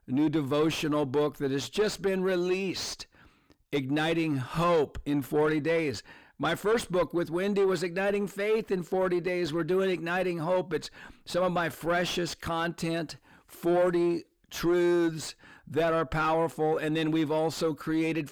new devotional book that has just been released, Igniting Hope in 40 Days. My first book with Wendy was Igniting Faith in 40 Days. We're doing Igniting Hope. It's some of my freshest content 40 truths that are powerful. And then we've also created